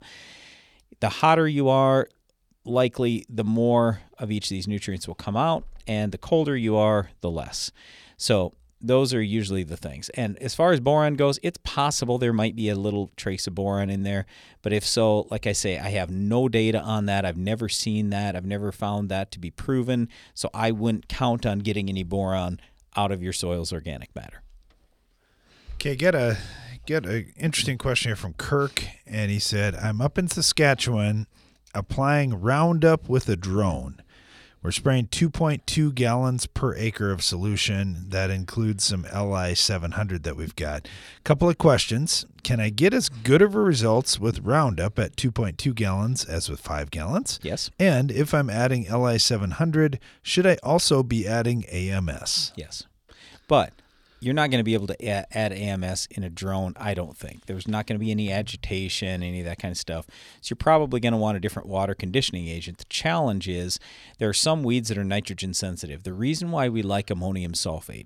The hotter you are, likely the more of each of these nutrients will come out, and the colder you are, the less. So those are usually the things and as far as boron goes it's possible there might be a little trace of boron in there but if so like i say i have no data on that i've never seen that i've never found that to be proven so i wouldn't count on getting any boron out of your soil's organic matter okay get a get an interesting question here from kirk and he said i'm up in saskatchewan applying roundup with a drone we're spraying 2.2 gallons per acre of solution that includes some LI700 that we've got. Couple of questions. Can I get as good of a results with Roundup at 2.2 gallons as with 5 gallons? Yes. And if I'm adding LI700, should I also be adding AMS? Yes. But you're not going to be able to add ams in a drone i don't think there's not going to be any agitation any of that kind of stuff so you're probably going to want a different water conditioning agent the challenge is there are some weeds that are nitrogen sensitive the reason why we like ammonium